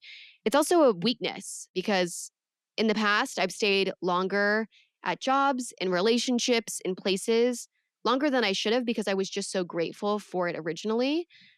it's also a weakness because in the past i've stayed longer at jobs in relationships in places longer than i should have because i was just so grateful for it originally